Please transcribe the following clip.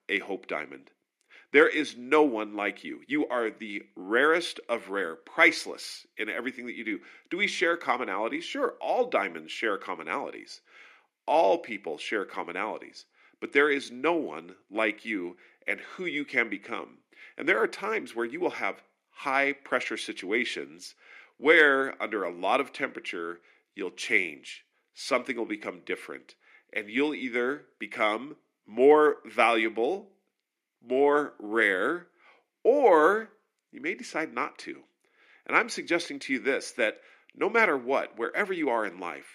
a Hope Diamond. There is no one like you. You are the rarest of rare, priceless in everything that you do. Do we share commonalities? Sure, all diamonds share commonalities. All people share commonalities. But there is no one like you and who you can become. And there are times where you will have high pressure situations where, under a lot of temperature, You'll change. Something will become different. And you'll either become more valuable, more rare, or you may decide not to. And I'm suggesting to you this that no matter what, wherever you are in life,